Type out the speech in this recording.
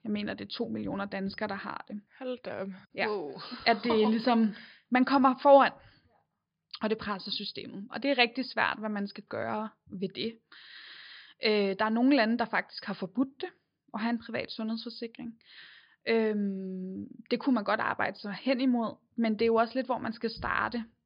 Jeg mener, det er to millioner danskere, der har det. Hold da wow. ja. op. Ligesom, man kommer foran, og det presser systemet. Og det er rigtig svært, hvad man skal gøre ved det. Øh, der er nogle lande, der faktisk har forbudt det, at have en privat sundhedsforsikring. Øh, det kunne man godt arbejde sig hen imod, men det er jo også lidt, hvor man skal starte.